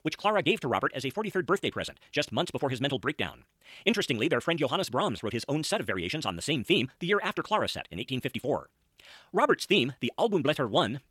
which clara gave to robert as a 43rd birthday present just months before his mental breakdown. interestingly their friend johannes brahms wrote his own set of variations on the same theme the year after clara set in 1854 robert's theme the albumblätter i